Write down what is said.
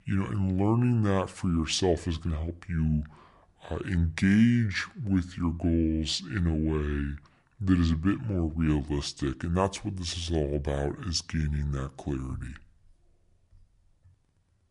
You know, and learning that for yourself is going to help you. Uh, engage with your goals in a way that is a bit more realistic and that's what this is all about is gaining that clarity